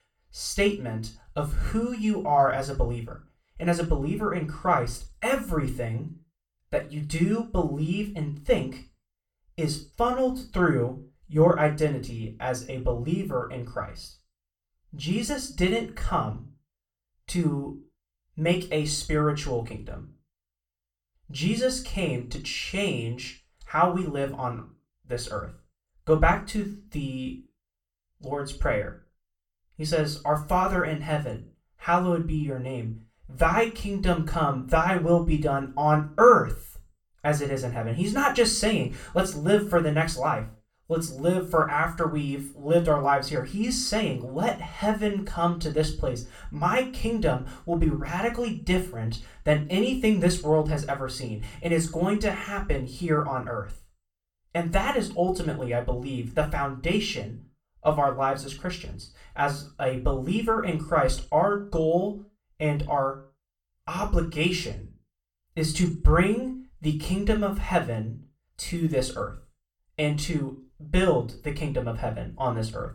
statement of who you are as a believer. And as a believer in Christ, everything that you do, believe, and think is funneled through your identity as a believer in Christ. Jesus didn't come to make a spiritual kingdom, Jesus came to change how we live on this earth. Go back to the Lord's Prayer. He says, Our Father in heaven, hallowed be your name. Thy kingdom come, thy will be done on earth as it is in heaven. He's not just saying let's live for the next life. Let's live for after we've lived our lives here. He's saying let heaven come to this place. My kingdom will be radically different than anything this world has ever seen and it's going to happen here on earth. And that is ultimately, I believe, the foundation of our lives as Christians. As a believer in Christ, our goal and our Obligation is to bring the kingdom of heaven to this earth and to build the kingdom of heaven on this